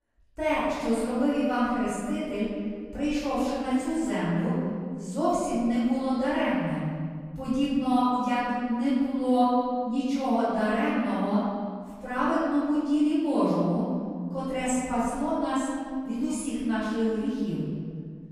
Те, що зробив Іван Хреститель, прийшовши на цю землю, зовсім не було даремне, подібно як не було нічого даремного в праведному ділі Божому, котре спасло нас від усіх наших гріхів.